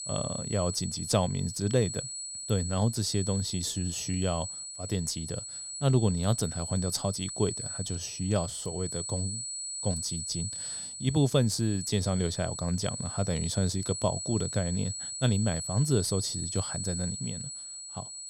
呃要紧急照明之类的，对，然后这些东西是需要发电机的。那如果你要整台换掉，超级贵的，它就需要所谓的工。公积金一部分是建商留下来，我刚刚讲了，它等于算是一个保固的概念。那你买房子的时候，其实就含在那里面了。好